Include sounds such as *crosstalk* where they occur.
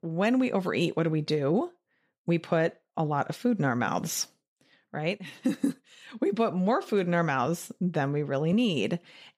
when we overeat what do we do we put a lot of food in our mouths, right? *laughs* we put more food in our mouths than we really need.